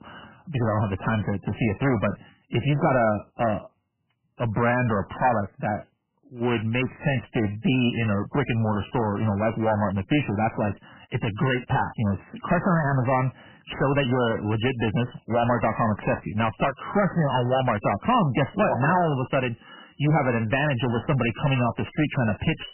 because I don't have the time to to see it through. But if you've got a a, a brand or a product that would make sense to be in a brick and mortar store you know like walmart in the future that's like it's a great path you know crush on amazon show that you're a legit business walmart.com accepts you now start crushing it on walmart.com guess what walmart. now all of a sudden you have an advantage over somebody coming off the street trying to pitch